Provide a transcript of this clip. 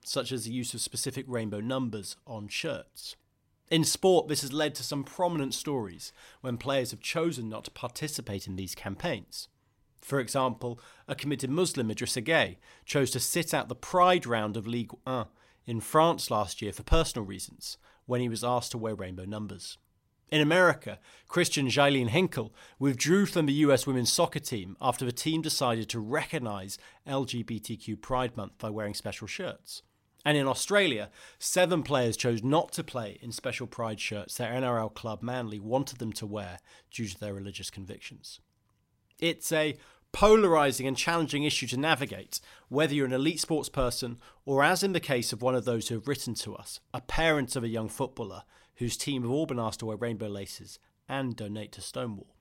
such as the use of specific rainbow numbers on shirts. In sport, this has led to some prominent stories when players have chosen not to participate in these campaigns. For example, a committed Muslim, Idrissa Gay, chose to sit out the Pride round of Ligue 1 in France last year for personal reasons, when he was asked to wear rainbow numbers. In America, Christian Jalien-Hinkel withdrew from the US women's soccer team after the team decided to recognise LGBTQ Pride Month by wearing special shirts. And in Australia, seven players chose not to play in special pride shirts their NRL club Manly wanted them to wear due to their religious convictions. It's a polarising and challenging issue to navigate, whether you're an elite sports person or, as in the case of one of those who have written to us, a parent of a young footballer whose team have all been asked to wear rainbow laces and donate to Stonewall.